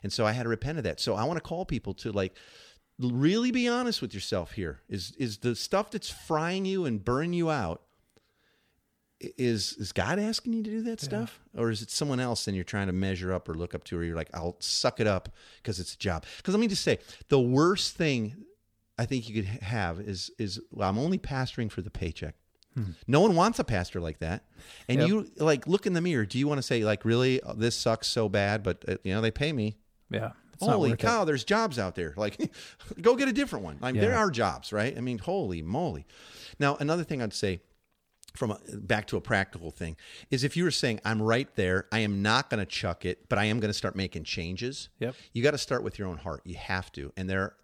And so I had to repent of that. So I want to call people to like really be honest with yourself. Here is is the stuff that's frying you and burning you out. Is is God asking you to do that yeah. stuff, or is it someone else? And you're trying to measure up or look up to, or you're like, I'll suck it up because it's a job. Because let me just say, the worst thing. I think you could have is is well, I'm only pastoring for the paycheck. Hmm. No one wants a pastor like that. And yep. you like look in the mirror. Do you want to say like really this sucks so bad? But you know they pay me. Yeah. It's holy not cow! Out. There's jobs out there. Like go get a different one. I like, mean yeah. there are jobs right. I mean holy moly. Now another thing I'd say from a, back to a practical thing is if you were saying i'm right there i am not going to chuck it but i am going to start making changes yep. you got to start with your own heart you have to and there,